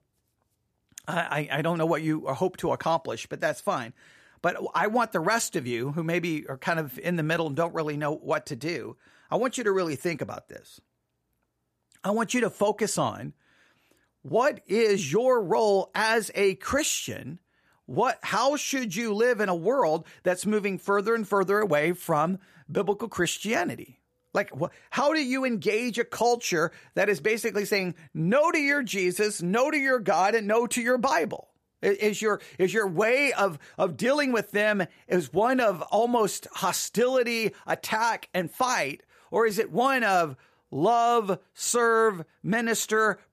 I, I don't know what you hope to accomplish, but that's fine. But I want the rest of you who maybe are kind of in the middle and don't really know what to do. I want you to really think about this. I want you to focus on what is your role as a Christian? What, how should you live in a world that's moving further and further away from biblical Christianity? Like, how do you engage a culture that is basically saying no to your Jesus, no to your God, and no to your Bible? Is your is your way of of dealing with them is one of almost hostility, attack, and fight, or is it one of love, serve, minister,